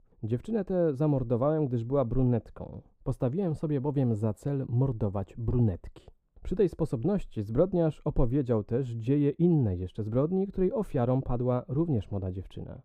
Dziewczynę tę zamordowałem, gdyż była brunetką. Postawiłem sobie bowiem za cel mordować brunetki. Przy tej sposobności zbrodniarz opowiedział też dzieje innej jeszcze zbrodni, której ofiarą padła również młoda dziewczyna.